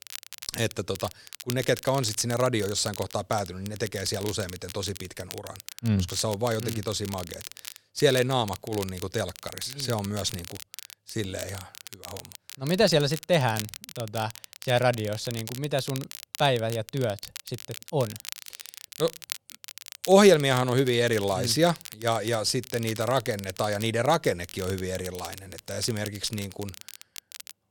Että tota, kun ne, ketkä on sit sinne radio jossain kohtaa päätynyt, niin ne tekee siellä useimmiten tosi pitkän uran. Mm. Koska se on vaan jotenkin mm. tosi mageet. Siellä ei naama kulu niinku telkkarissa. Mm. Se on myös niinku silleen ihan hyvä homma. No mitä siellä sit tehdään tota, siellä radiossa? Niinku, mitä sun päivä ja työt sitten on? No, ohjelmiahan on hyvin erilaisia. Mm. Ja, ja sitten niitä rakennetaan. Ja niiden rakennekin on hyvin erilainen. Että esimerkiksi niinku,